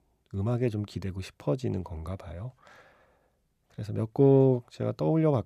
음악에 좀 기대고 싶어지는 건가 봐요. 그래서 몇곡 제가